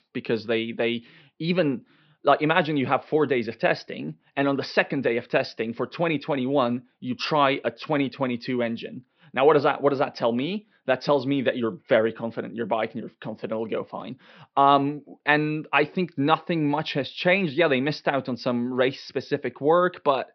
because they they even like imagine you have four days of testing, and on the second day of testing for 2021, you try a 2022 engine. Now, what does that? What does that tell me? That tells me that you're very confident in your bike, and you're confident it'll go fine. Um, and I think nothing much has changed. Yeah, they missed out on some race-specific work, but